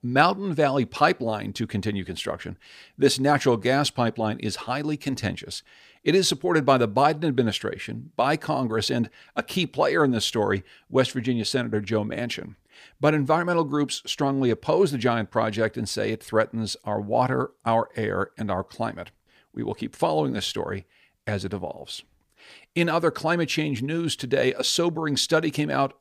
Mountain Valley Pipeline to continue construction. This natural gas pipeline is highly contentious. It is supported by the Biden administration, by Congress, and a key player in this story West Virginia Senator Joe Manchin. But environmental groups strongly oppose the giant project and say it threatens our water, our air, and our climate. We will keep following this story as it evolves. In other climate change news today, a sobering study came out